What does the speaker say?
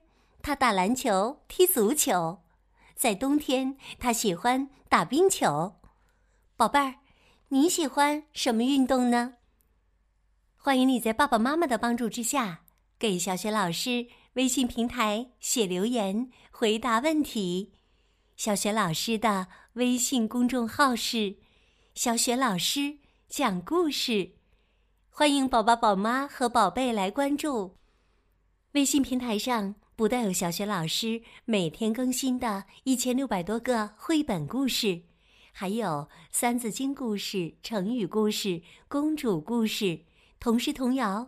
，他打篮球、踢足球；在冬天，他喜欢打冰球。宝贝儿，你喜欢什么运动呢？欢迎你在爸爸妈妈的帮助之下给小雪老师。微信平台写留言，回答问题。小学老师的微信公众号是“小学老师讲故事”，欢迎宝宝、宝妈和宝贝来关注。微信平台上不但有小学老师每天更新的一千六百多个绘本故事，还有《三字经》故事、成语故事、公主故事、童诗童谣